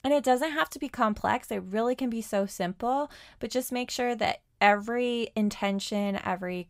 And it doesn't have to be complex it really can be so simple, but just make sure that every intention every